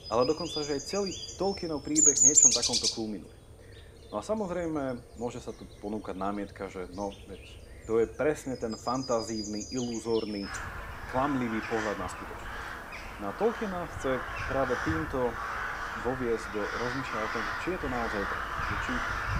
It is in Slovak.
ale dokonca, že aj celý Tolkienov príbeh niečom takomto kulminuje. No a samozrejme, môže sa tu ponúkať námietka, že no, veď to je presne ten fantazívny, iluzórny, klamlivý pohľad na skutočnosť. No a Tolkien nás chce práve týmto voviesť do rozmýšľania o tom, že či je to naozaj tak. Že či